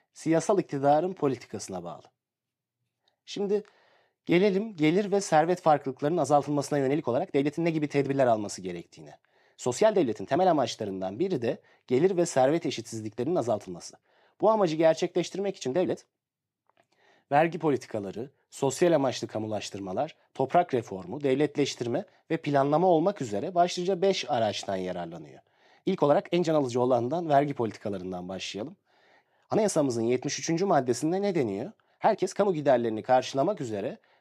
siyasal iktidarın politikasına bağlı. Şimdi gelelim gelir ve servet farklılıklarının azaltılmasına yönelik olarak devletin ne gibi tedbirler alması gerektiğine. Sosyal devletin temel amaçlarından biri de gelir ve servet eşitsizliklerinin azaltılması. Bu amacı gerçekleştirmek için devlet, vergi politikaları, sosyal amaçlı kamulaştırmalar, toprak reformu, devletleştirme ve planlama olmak üzere başlıca 5 araçtan yararlanıyor. İlk olarak en can alıcı olandan vergi politikalarından başlayalım. Anayasamızın 73. maddesinde ne deniyor? Herkes kamu giderlerini karşılamak üzere